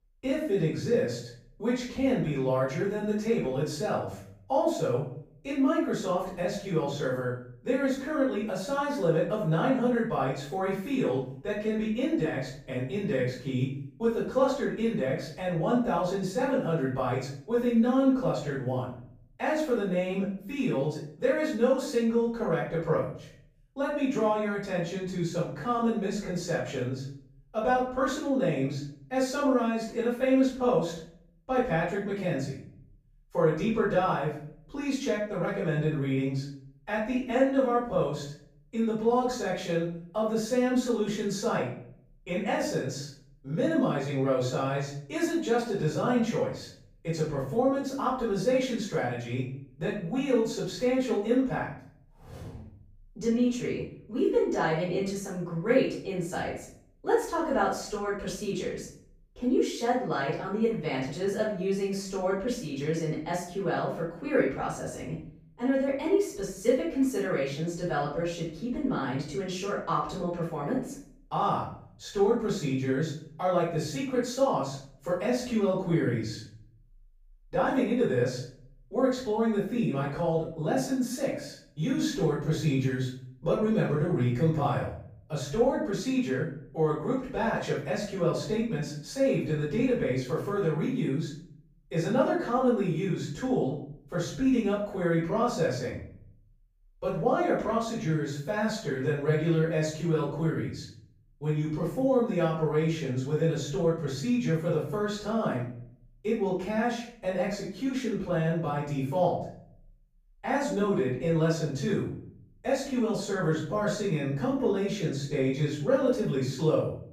if it exists, which can be larger than the table itself. Also, in Microsoft SQL Server, there is currently a size limit of 900 bytes for a field that can be indexed and index key. With a clustered index and 1,700 bytes with a non clustered one. As for the name fields, there is no single correct approach. Let me draw your attention to some common misconceptions about personal names as summarized in a famous post by Patrick McKenzie. For a deeper dive, please check the recommended readings at the end of our post in the blog section of the SAM Solutions site. In essence, Minimizing row size isn't just a design choice. It's a performance optimization strategy that wields substantial impact. Dimitri, we've been diving into some great insights. Let's talk about stored procedures. Can you shed light on the advantages of using stored procedures in SQL for query processing? And are there any specific considerations developers should keep in mind to ensure optimal performance? Ah, stored procedures. Are like the secret sauce for SQL queries. Diving into this, we're exploring the theme I called Lesson 6 Use stored procedures, but remember to recompile. A stored procedure, or a grouped batch of SQL statements saved in the database for further reuse, is another commonly used tool for speeding up query processing. But why are procedures faster than regular SQL queries? When you perform the operations within a stored procedure for the first time, it will cache an execution plan by default. As noted in Lesson 2, SQL Server's parsing and compilation stage is relatively slow,